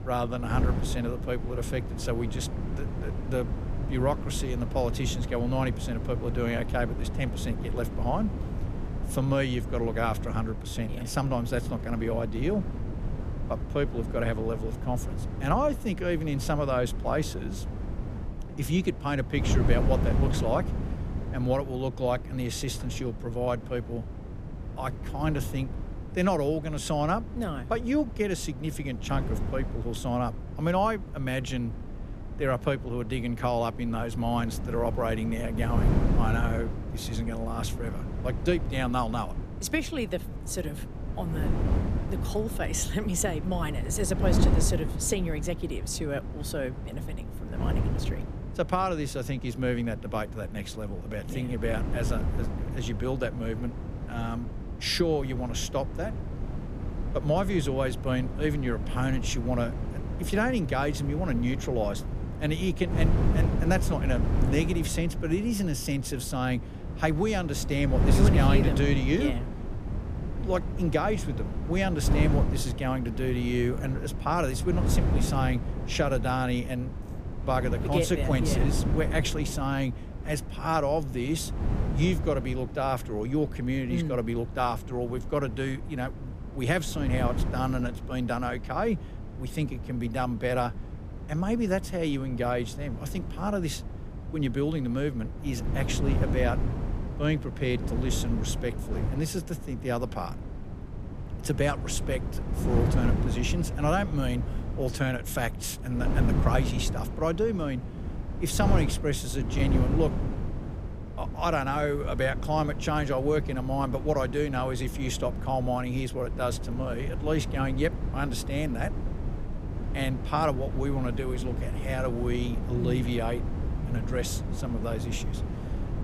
rather than 100% of the people that are affected so we just the, the, the bureaucracy and the politicians go well 90% of people are doing okay but there's 10% get left behind for me you've got to look after 100% yeah. and sometimes that's not going to be ideal but people have got to have a level of confidence. And I think, even in some of those places, if you could paint a picture about what that looks like and what it will look like and the assistance you'll provide people, I kind of think they're not all going to sign up. No. But you'll get a significant chunk of people who'll sign up. I mean, I imagine there are people who are digging coal up in those mines that are operating now going, I know this isn't going to last forever. Like deep down, they'll know it. Especially the sort of on the. The coal face, let me say, miners, as opposed to the sort of senior executives who are also benefiting from the mining industry. So part of this, I think, is moving that debate to that next level about yeah. thinking about as a as, as you build that movement. Um, sure, you want to stop that, but my view has always been: even your opponents, you want to if you don't engage them, you want to neutralise them, and you can and and and that's not in a negative sense, but it is in a sense of saying, "Hey, we understand what this you is going to do to you." yeah. Like, engage with them. We understand what this is going to do to you. And as part of this, we're not simply saying shut Adani and bugger the Forget consequences. That, yeah. We're actually saying as part of this, you've got to be looked after or your community's mm. got to be looked after or we've got to do, you know, we have seen how it's done and it's been done okay. We think it can be done better. And maybe that's how you engage them. I think part of this when you're building the movement is actually about being prepared to listen respectfully and this is to think the other part it's about respect for alternate positions and i don't mean alternate facts and the, and the crazy stuff but i do mean if someone expresses a genuine look i don't know about climate change i work in a mine but what i do know is if you stop coal mining here's what it does to me at least going yep i understand that and part of what we want to do is look at how do we alleviate and address some of those issues